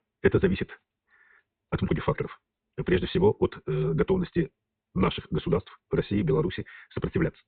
это зависит от многих факторов. Прежде всего, от э, готовности наших государств, России, Беларуси, сопротивляться.